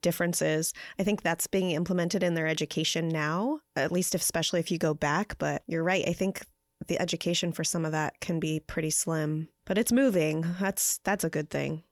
differences. I think that's being implemented in their education now. At least, especially if you go back. But you're right. I think the education for some of that can be pretty slim. But it's moving. That's that's a good thing.